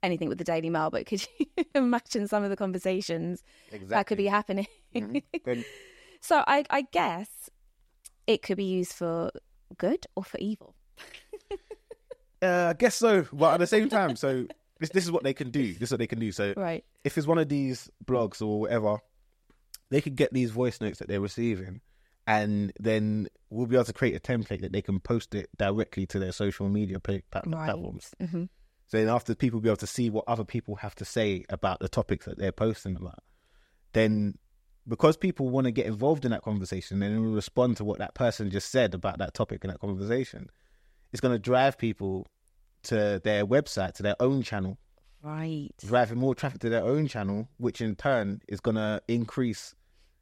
anything with The Daily Mail, but could you imagine some of the conversations exactly. that could be happening mm-hmm. so i I guess it could be used for good or for evil uh I guess so, but at the same time, so this, this is what they can do, this is what they can do, so right, if it's one of these blogs or whatever, they could get these voice notes that they're receiving. And then we'll be able to create a template that they can post it directly to their social media platforms. Right. Mm-hmm. So then, after people will be able to see what other people have to say about the topics that they're posting about, then because people want to get involved in that conversation and respond to what that person just said about that topic in that conversation, it's going to drive people to their website to their own channel, right? Driving more traffic to their own channel, which in turn is going to increase